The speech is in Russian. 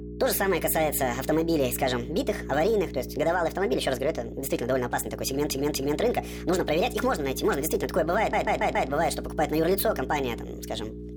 То же самое касается автомобилей, скажем, битых, аварийных, то есть годовалый автомобиль. Еще раз говорю, это действительно довольно опасный такой сегмент рынка. Нужно проверять, их можно найти. Можно, действительно, такое бывает. Бывает, что покупают на юрлицо компания, там, скажем,